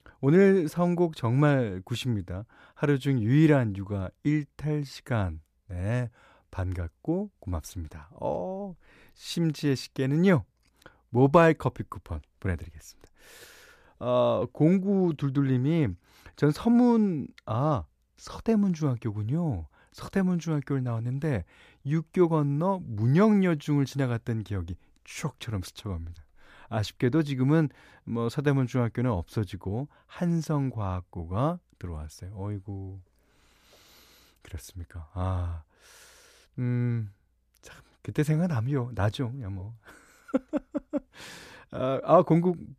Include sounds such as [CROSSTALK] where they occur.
오늘 선곡 정말 굿입니다 하루 중 유일한 육아 일탈 시간. 네, 반갑고 고맙습니다. 어, 심지혜 씨께는요, 모바일 커피 쿠폰 보내드리겠습니다. 어, 공구둘둘님이, 전 서문, 아, 서대문중학교군요. 서대문중학교를 나왔는데, 육교 건너 문영여중을 지나갔던 기억이 추억처럼 스쳐갑니다. 아쉽게도 지금은 뭐서대문 중학교는 없어지고 한성과학고가 들어왔어요. 어이구 그렇습니까? 아, 음, 참 그때 생각 남요 나죠? 야 뭐, [LAUGHS] 아, 공공